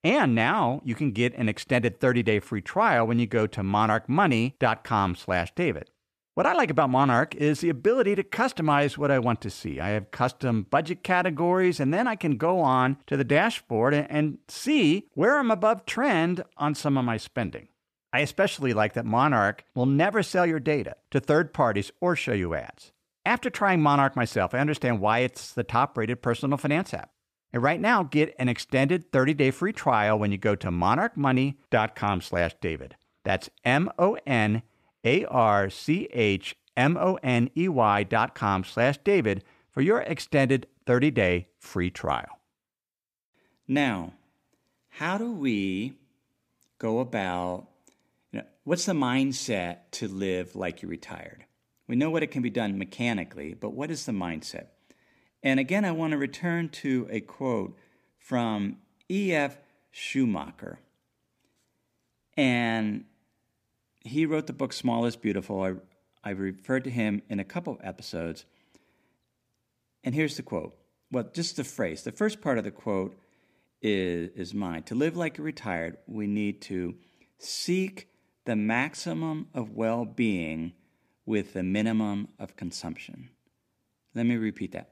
and now you can get an extended thirty-day free trial when you go to monarchmoney.com/david. What I like about Monarch is the ability to customize what I want to see. I have custom budget categories and then I can go on to the dashboard and see where I'm above trend on some of my spending. I especially like that Monarch will never sell your data to third parties or show you ads. After trying Monarch myself, I understand why it's the top-rated personal finance app. And right now, get an extended 30-day free trial when you go to monarchmoney.com/david. That's M O N a R C H M O N E Y dot com slash David for your extended 30 day free trial. Now, how do we go about you know, what's the mindset to live like you retired? We know what it can be done mechanically, but what is the mindset? And again, I want to return to a quote from E.F. Schumacher. And he wrote the book Small is Beautiful. I've I referred to him in a couple of episodes. And here's the quote. Well, just the phrase. The first part of the quote is, is mine. To live like a retired, we need to seek the maximum of well-being with the minimum of consumption. Let me repeat that.